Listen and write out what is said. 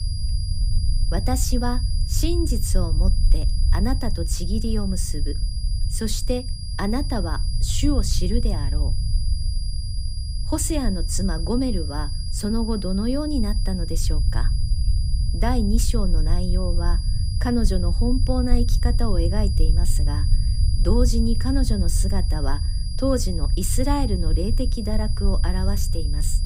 。私は真実を持ってあなたとちぎりを結ぶ。そしてあなたは主を知るであろう。ホセアの妻ゴメルはその後どのようになったのでしょうか。第2章の内容は彼女の奔放な生き方を描いていますが、同時に彼女の姿は当時のイスラエルの霊的堕落を表しています。